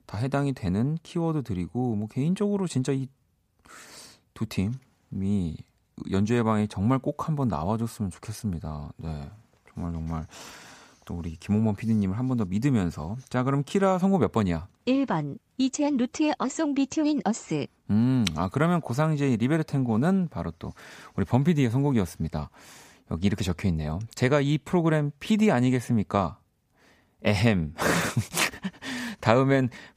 다 해당이 되는 키워드 드리고, 뭐, 개인적으로 진짜 이두 팀이 연주해방에 정말 꼭한번 나와줬으면 좋겠습니다. 네. 정말 정말. 또 우리 김홍범 피 d 님을한번더 믿으면서. 자, 그럼 키라 선곡 몇 번이야? 1번. 이채연 루트의 어송 비트윈 어스. 음, 아, 그러면 고상 이의 리베르 탱고는 바로 또 우리 범피 d 의 선곡이었습니다. 여기 이렇게 적혀 있네요. 제가 이 프로그램 PD 아니겠습니까? 에헴. 다음엔